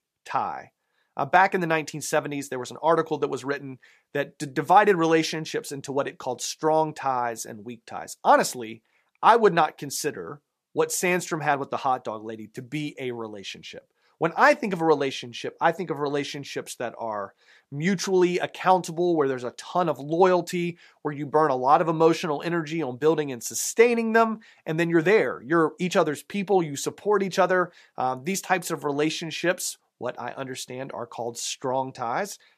tie uh, back in the 1970s, there was an article that was written that d- divided relationships into what it called strong ties and weak ties, honestly. I would not consider what Sandstrom had with the hot dog lady to be a relationship. When I think of a relationship, I think of relationships that are mutually accountable, where there's a ton of loyalty, where you burn a lot of emotional energy on building and sustaining them, and then you're there. You're each other's people, you support each other. Um, these types of relationships, what I understand are called strong ties,